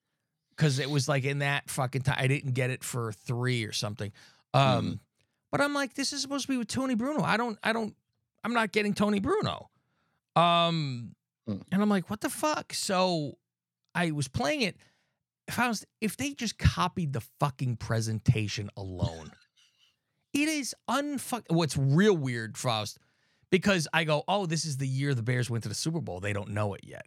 it was like in that fucking time. I didn't get it for 3 or something. Um, mm. But I'm like, this is supposed to be with Tony Bruno. I don't, I don't, I'm not getting Tony Bruno. Um, mm. And I'm like, what the fuck? So I was playing it. If I was, if they just copied the fucking presentation alone. It is unfuck. What's well, real weird, Faust, because I go, oh, this is the year the Bears went to the Super Bowl. They don't know it